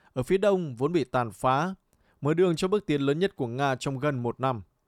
ở phía đông vốn bị tàn phá, mở đường cho bước tiến lớn nhất của Nga trong gần một năm.